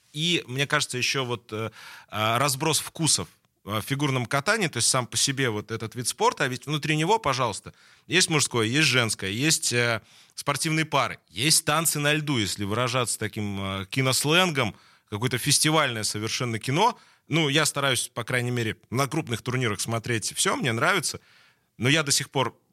и, мне кажется, еще вот а, разброс вкусов в фигурном катании, то есть сам по себе вот этот вид спорта. А ведь внутри него, пожалуйста, есть мужское, есть женское, есть а, спортивные пары, есть танцы на льду, если выражаться таким а, киносленгом какое-то фестивальное совершенно кино, ну я стараюсь по крайней мере на крупных турнирах смотреть все мне нравится, но я до сих пор